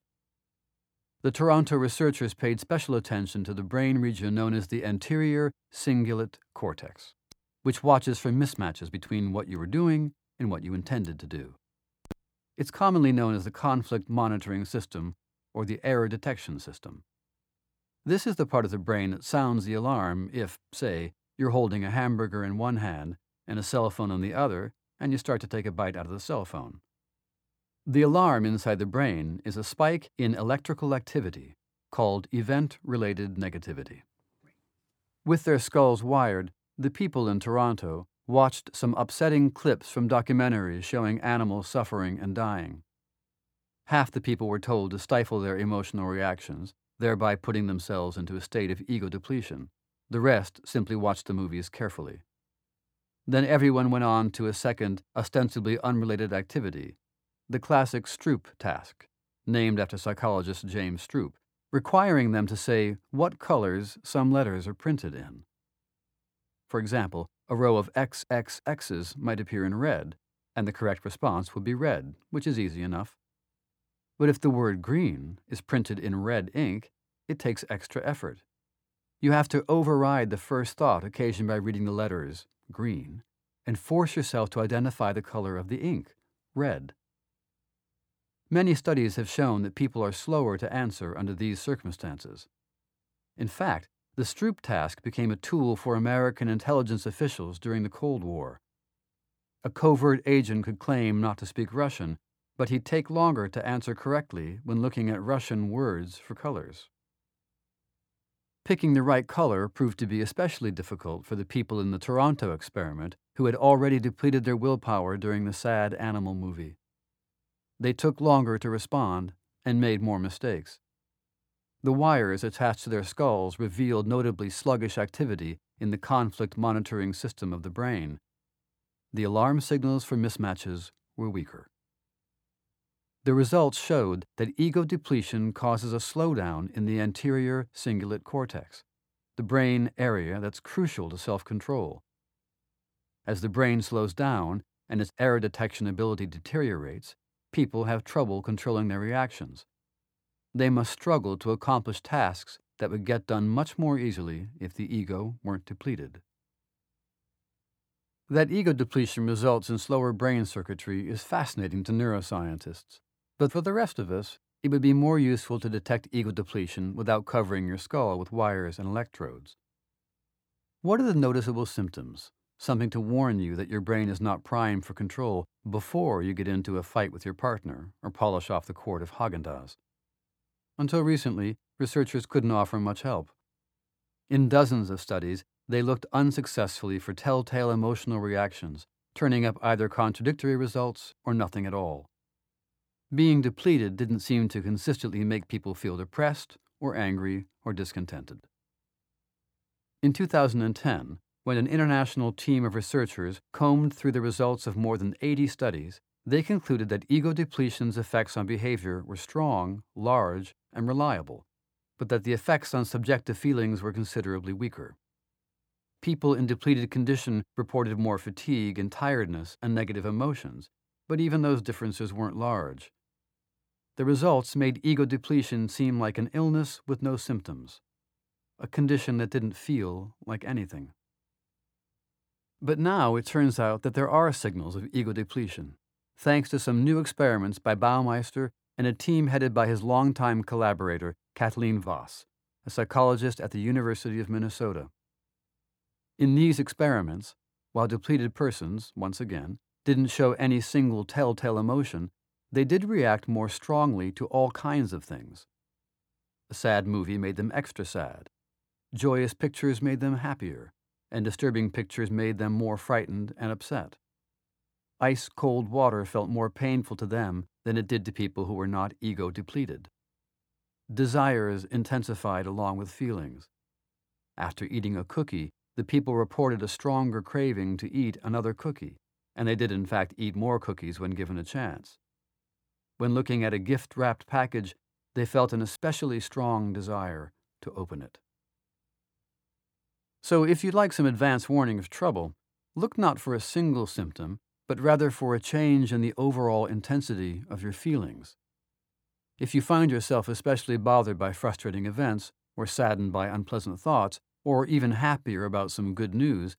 The Toronto researchers paid special attention to the brain region known as the anterior cingulate cortex, which watches for mismatches between what you were doing and what you intended to do. It's commonly known as the conflict monitoring system. Or the error detection system. This is the part of the brain that sounds the alarm if, say, you're holding a hamburger in one hand and a cell phone on the other and you start to take a bite out of the cell phone. The alarm inside the brain is a spike in electrical activity called event-related negativity. With their skulls wired, the people in Toronto watched some upsetting clips from documentaries showing animals suffering and dying. Half the people were told to stifle their emotional reactions, thereby putting themselves into a state of ego depletion. The rest simply watched the movies carefully. Then everyone went on to a second, ostensibly unrelated activity, the classic Stroop task, named after psychologist James Stroop, requiring them to say what colors some letters are printed in. For example, a row of XXXs might appear in red, and the correct response would be red, which is easy enough. But if the word green is printed in red ink, it takes extra effort. You have to override the first thought occasioned by reading the letters green and force yourself to identify the color of the ink red. Many studies have shown that people are slower to answer under these circumstances. In fact, the Stroop task became a tool for American intelligence officials during the Cold War. A covert agent could claim not to speak Russian. But he'd take longer to answer correctly when looking at Russian words for colors. Picking the right color proved to be especially difficult for the people in the Toronto experiment who had already depleted their willpower during the Sad Animal movie. They took longer to respond and made more mistakes. The wires attached to their skulls revealed notably sluggish activity in the conflict monitoring system of the brain. The alarm signals for mismatches were weaker. The results showed that ego depletion causes a slowdown in the anterior cingulate cortex, the brain area that's crucial to self control. As the brain slows down and its error detection ability deteriorates, people have trouble controlling their reactions. They must struggle to accomplish tasks that would get done much more easily if the ego weren't depleted. That ego depletion results in slower brain circuitry is fascinating to neuroscientists. But for the rest of us, it would be more useful to detect ego depletion without covering your skull with wires and electrodes. What are the noticeable symptoms? Something to warn you that your brain is not primed for control before you get into a fight with your partner or polish off the cord of Hagendas. Until recently, researchers couldn't offer much help. In dozens of studies, they looked unsuccessfully for telltale emotional reactions, turning up either contradictory results or nothing at all. Being depleted didn't seem to consistently make people feel depressed or angry or discontented. In 2010, when an international team of researchers combed through the results of more than 80 studies, they concluded that ego depletion's effects on behavior were strong, large, and reliable, but that the effects on subjective feelings were considerably weaker. People in depleted condition reported more fatigue and tiredness and negative emotions, but even those differences weren't large. The results made ego depletion seem like an illness with no symptoms, a condition that didn't feel like anything. But now it turns out that there are signals of ego depletion, thanks to some new experiments by Baumeister and a team headed by his longtime collaborator Kathleen Voss, a psychologist at the University of Minnesota. In these experiments, while depleted persons, once again, didn't show any single telltale emotion, they did react more strongly to all kinds of things. A sad movie made them extra sad. Joyous pictures made them happier, and disturbing pictures made them more frightened and upset. Ice cold water felt more painful to them than it did to people who were not ego depleted. Desires intensified along with feelings. After eating a cookie, the people reported a stronger craving to eat another cookie, and they did in fact eat more cookies when given a chance. When looking at a gift wrapped package, they felt an especially strong desire to open it. So, if you'd like some advance warning of trouble, look not for a single symptom, but rather for a change in the overall intensity of your feelings. If you find yourself especially bothered by frustrating events, or saddened by unpleasant thoughts, or even happier about some good news,